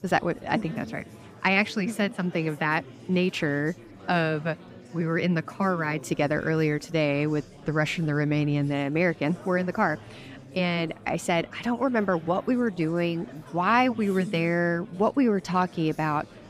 Is that what mm-hmm. I think that's right? I actually said something of that nature of we were in the car ride together earlier today with the Russian, the Romanian, the American. We're in the car. And I said, I don't remember what we were doing, why we were there, what we were talking about.